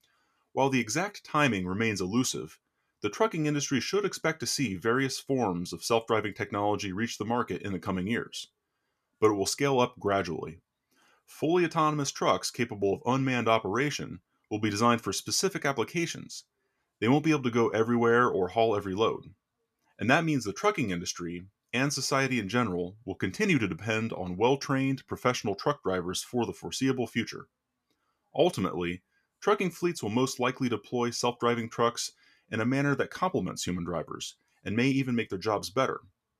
While the exact timing remains elusive, the trucking industry should expect to see various forms of self driving technology reach the market in the coming years. But it will scale up gradually. Fully autonomous trucks capable of unmanned operation will be designed for specific applications. They won't be able to go everywhere or haul every load. And that means the trucking industry and society in general will continue to depend on well trained professional truck drivers for the foreseeable future. Ultimately, trucking fleets will most likely deploy self driving trucks. In a manner that complements human drivers and may even make their jobs better.